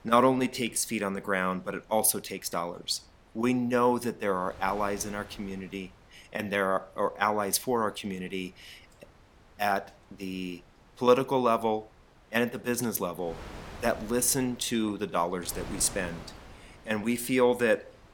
not only takes feet on the ground but it also takes dollars we know that there are allies in our community and there are allies for our community at the political level and at the business level that listen to the dollars that we spend and we feel that